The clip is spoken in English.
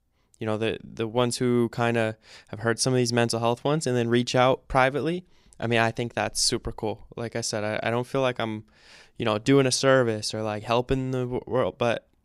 you know, the, the ones who kind of have heard some of these mental health ones and then reach out privately. I mean, I think that's super cool. Like I said, I, I don't feel like I'm, you know, doing a service or like helping the world, but